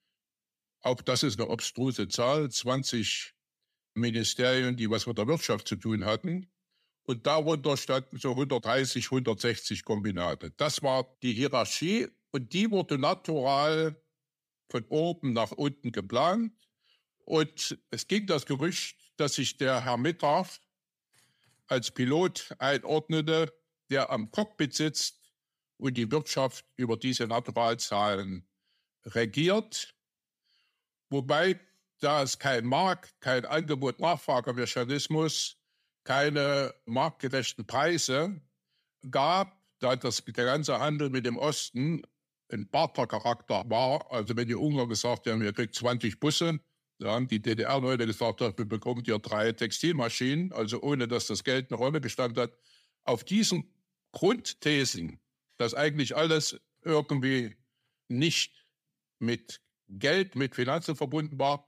auch das ist eine obstruse Zahl, 20 Ministerien, die was mit der Wirtschaft zu tun hatten. Und darunter standen so 130, 160 Kombinate. Das war die Hierarchie und die wurde natural von oben nach unten geplant. Und es ging das Gerücht, dass sich der Herr Mitraf als Pilot einordnete, der am Cockpit sitzt und die Wirtschaft über diese Naturalzahlen regiert. Wobei, da es kein Markt, kein Angebot, Nachfragemechanismus, keine marktgerechten Preise gab, da das, der ganze Handel mit dem Osten ein Bartercharakter war. Also wenn die Ungarn gesagt haben, wir kriegt 20 Busse, dann die DDR-Leute gesagt, wir bekommt hier drei Textilmaschinen, also ohne, dass das Geld in Räume gestanden hat. Auf diesen Grundthesen, dass eigentlich alles irgendwie nicht mit Geld mit Finanzen verbunden war,